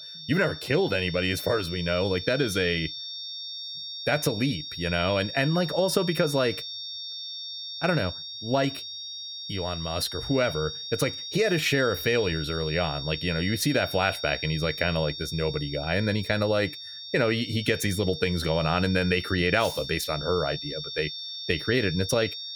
you've never killed anybody as far as we know. Like that is a that's a leap, you know. And and like also because like I don't know, like Elon Musk or whoever it's like he had a share of failures early on like you know you see that flashback and he's like kind of like this nobody guy and then he kind of like you know he, he gets these little things going on and then they create Alpha based on her idea but they they created it. and it's like